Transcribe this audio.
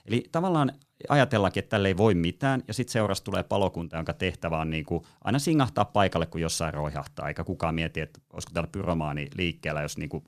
eli tavallaan ajatellakin, että tälle ei voi mitään ja sitten seurasta tulee palokunta, jonka tehtävä on niin kuin aina singahtaa paikalle, kun jossain roihahtaa, eikä kukaan mieti, että olisiko täällä pyromaani liikkeellä, jos niin